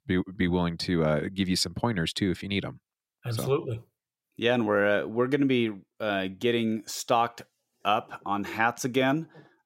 be, be willing to uh, give you some pointers too if you need them absolutely. So. Yeah, and we're uh, we're going to be uh, getting stocked up on hats again.